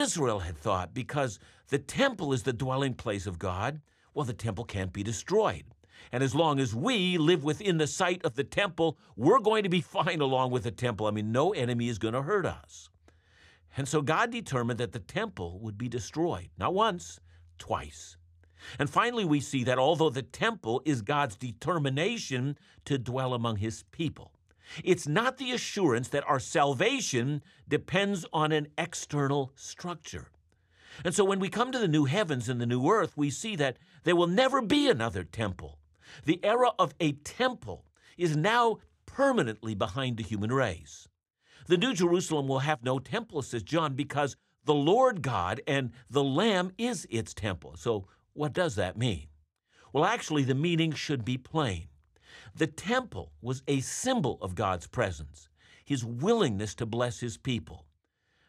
had thought because the temple is the dwelling place of God, well the temple can't be destroyed. And as long as we live within the sight of the temple, we're going to be fine along with the temple. I mean no enemy is going to hurt us. And so God determined that the temple would be destroyed. Not once. Twice. And finally, we see that although the temple is God's determination to dwell among his people, it's not the assurance that our salvation depends on an external structure. And so when we come to the new heavens and the new earth, we see that there will never be another temple. The era of a temple is now permanently behind the human race. The new Jerusalem will have no temple, says John, because the Lord God and the Lamb is its temple. So, what does that mean? Well, actually, the meaning should be plain. The temple was a symbol of God's presence, His willingness to bless His people.